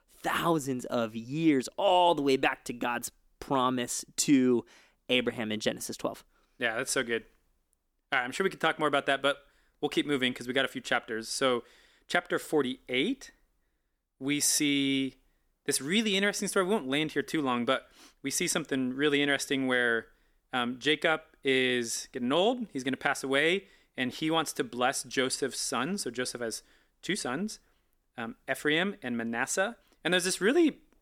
thousands of years, all the way back to God's promise to Abraham in Genesis 12. Yeah, that's so good. All right, I'm sure we could talk more about that, but we'll keep moving because we got a few chapters. So chapter 48 we see this really interesting story we won't land here too long but we see something really interesting where um, jacob is getting old he's going to pass away and he wants to bless joseph's son so joseph has two sons um, ephraim and manasseh and there's this really